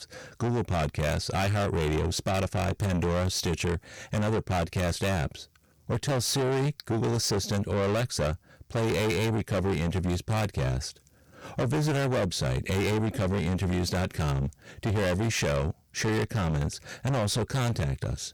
Google Podcasts, iHeartRadio, Spotify, Pandora, Stitcher, and other podcast apps. Or tell Siri, Google Assistant, or Alexa, play AA Recovery Interviews podcast. Or visit our website, aarecoveryinterviews.com, to hear every show, share your comments, and also contact us.